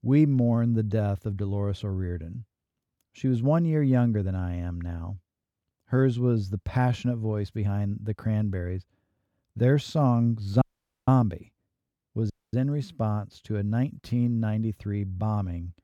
we mourn the death of Dolores O'Reardon she was one year younger than i am now hers was the passionate voice behind the cranberries their song zombie was in response to a 1993 bombing